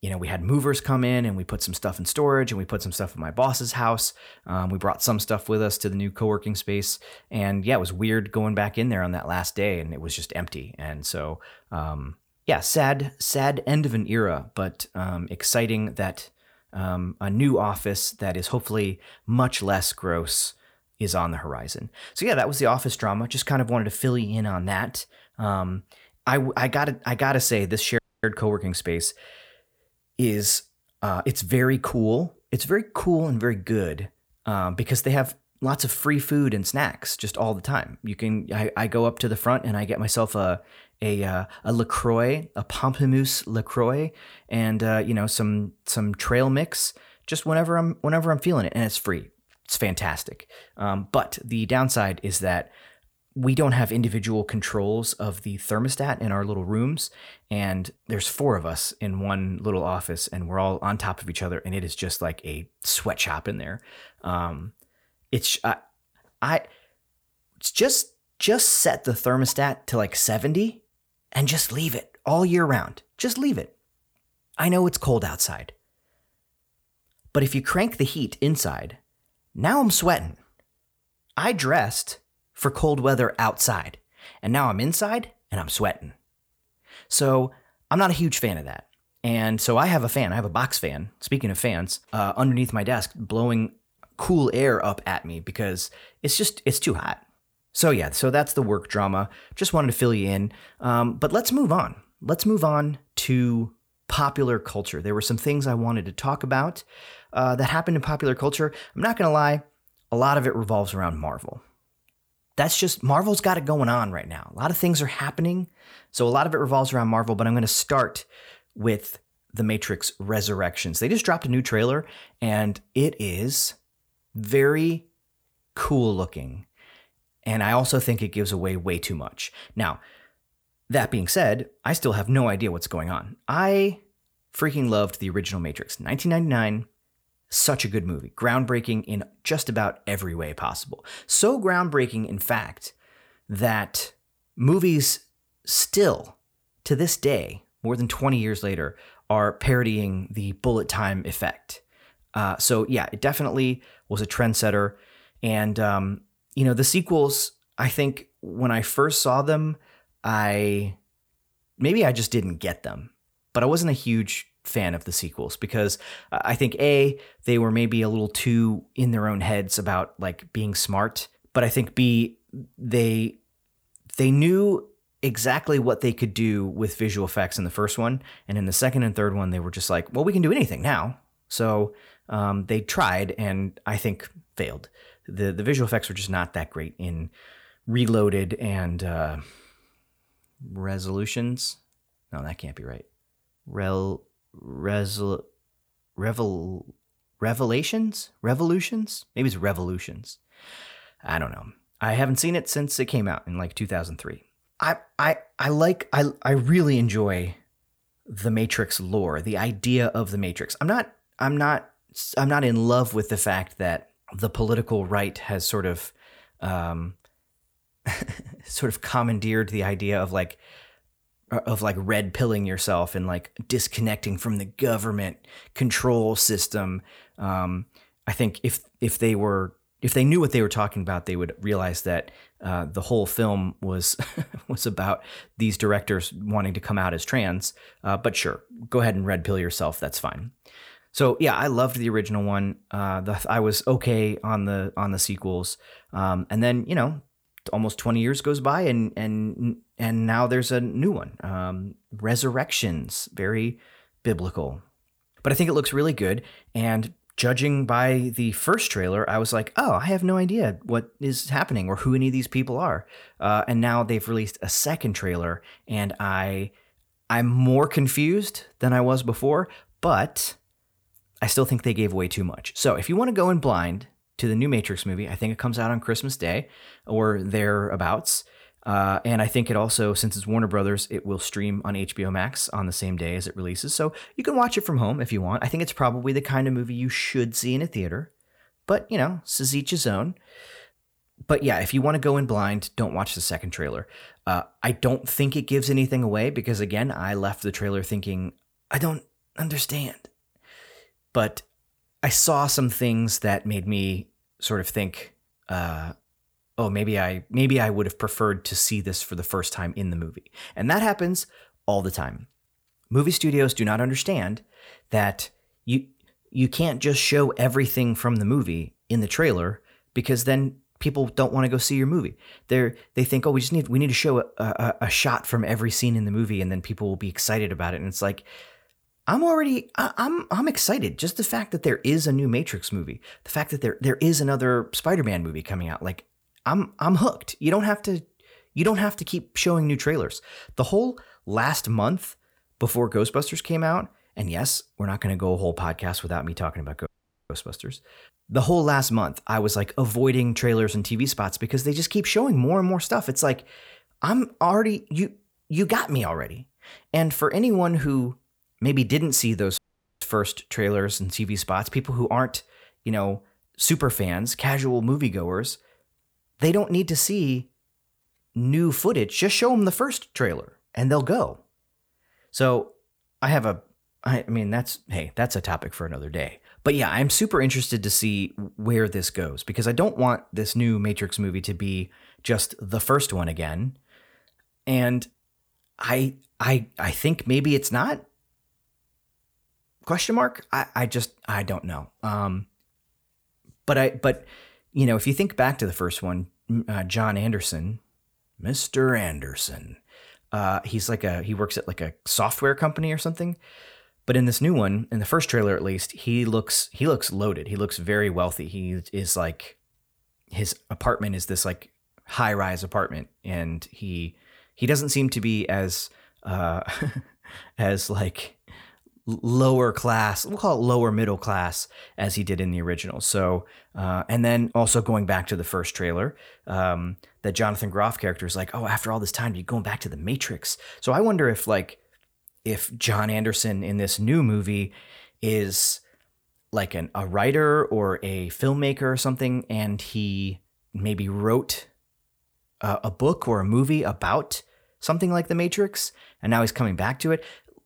you know we had movers come in and we put some stuff in storage and we put some stuff in my boss's house um, we brought some stuff with us to the new co-working space and yeah it was weird going back in there on that last day and it was just empty and so um, yeah sad sad end of an era but um, exciting that um, a new office that is hopefully much less gross is on the horizon so yeah that was the office drama just kind of wanted to fill you in on that um, I, I gotta, I gotta say this shared co-working space is, uh, it's very cool. It's very cool and very good uh, because they have lots of free food and snacks just all the time. You can, I, I go up to the front and I get myself a, a, uh, a LaCroix, a pompamous LaCroix and uh, you know, some, some trail mix just whenever I'm, whenever I'm feeling it and it's free. It's fantastic. Um, but the downside is that we don't have individual controls of the thermostat in our little rooms, and there's four of us in one little office, and we're all on top of each other, and it is just like a sweatshop in there. Um, It's uh, I, it's just just set the thermostat to like seventy, and just leave it all year round. Just leave it. I know it's cold outside, but if you crank the heat inside, now I'm sweating. I dressed. For cold weather outside. And now I'm inside and I'm sweating. So I'm not a huge fan of that. And so I have a fan, I have a box fan, speaking of fans, uh, underneath my desk, blowing cool air up at me because it's just, it's too hot. So yeah, so that's the work drama. Just wanted to fill you in. Um, but let's move on. Let's move on to popular culture. There were some things I wanted to talk about uh, that happened in popular culture. I'm not gonna lie, a lot of it revolves around Marvel. That's just, Marvel's got it going on right now. A lot of things are happening. So a lot of it revolves around Marvel, but I'm gonna start with the Matrix Resurrections. They just dropped a new trailer and it is very cool looking. And I also think it gives away way too much. Now, that being said, I still have no idea what's going on. I freaking loved the original Matrix, 1999. Such a good movie, groundbreaking in just about every way possible. So groundbreaking, in fact, that movies still to this day, more than 20 years later, are parodying the bullet time effect. Uh, so yeah, it definitely was a trendsetter. And, um, you know, the sequels, I think when I first saw them, I maybe I just didn't get them, but I wasn't a huge Fan of the sequels because I think a they were maybe a little too in their own heads about like being smart, but I think b they they knew exactly what they could do with visual effects in the first one, and in the second and third one they were just like, well, we can do anything now. So um, they tried, and I think failed. the The visual effects were just not that great in Reloaded and uh, Resolutions. No, that can't be right. Rel. Rezo- revel, Revelations, Revolutions. Maybe it's Revolutions. I don't know. I haven't seen it since it came out in like two thousand three. I, I I like I I really enjoy the Matrix lore, the idea of the Matrix. I'm not I'm not I'm not in love with the fact that the political right has sort of um, sort of commandeered the idea of like. Of like red pilling yourself and like disconnecting from the government control system, um, I think if if they were if they knew what they were talking about, they would realize that uh, the whole film was was about these directors wanting to come out as trans. Uh, but sure, go ahead and red pill yourself. That's fine. So yeah, I loved the original one. Uh, the I was okay on the on the sequels, um, and then you know, almost twenty years goes by, and and. And now there's a new one, um, Resurrections, very biblical, but I think it looks really good. And judging by the first trailer, I was like, "Oh, I have no idea what is happening or who any of these people are." Uh, and now they've released a second trailer, and I, I'm more confused than I was before. But I still think they gave away too much. So if you want to go in blind to the new Matrix movie, I think it comes out on Christmas Day or thereabouts. Uh, and I think it also, since it's Warner Brothers, it will stream on HBO Max on the same day as it releases. So you can watch it from home if you want. I think it's probably the kind of movie you should see in a theater. But you know, this is each his own. But yeah, if you want to go in blind, don't watch the second trailer. Uh I don't think it gives anything away because again, I left the trailer thinking, I don't understand. But I saw some things that made me sort of think, uh, Oh, maybe I maybe I would have preferred to see this for the first time in the movie, and that happens all the time. Movie studios do not understand that you you can't just show everything from the movie in the trailer because then people don't want to go see your movie. They they think oh we just need we need to show a, a, a shot from every scene in the movie, and then people will be excited about it. And it's like I'm already I, I'm I'm excited just the fact that there is a new Matrix movie, the fact that there there is another Spider Man movie coming out like. I'm I'm hooked. You don't have to you don't have to keep showing new trailers. The whole last month before Ghostbusters came out, and yes, we're not going to go a whole podcast without me talking about Ghostbusters. The whole last month I was like avoiding trailers and TV spots because they just keep showing more and more stuff. It's like I'm already you you got me already. And for anyone who maybe didn't see those first trailers and TV spots, people who aren't, you know, super fans, casual moviegoers, they don't need to see new footage just show them the first trailer and they'll go so i have a i mean that's hey that's a topic for another day but yeah i'm super interested to see where this goes because i don't want this new matrix movie to be just the first one again and i i i think maybe it's not question mark i i just i don't know um but i but you know, if you think back to the first one, uh, John Anderson, Mr. Anderson, uh, he's like a, he works at like a software company or something. But in this new one, in the first trailer at least, he looks, he looks loaded. He looks very wealthy. He is like, his apartment is this like high rise apartment and he, he doesn't seem to be as, uh, as like, Lower class, we'll call it lower middle class, as he did in the original. So, uh, and then also going back to the first trailer, um, that Jonathan Groff character is like, oh, after all this time, you're going back to the Matrix. So I wonder if, like, if John Anderson in this new movie is like an, a writer or a filmmaker or something, and he maybe wrote a, a book or a movie about something like the Matrix, and now he's coming back to it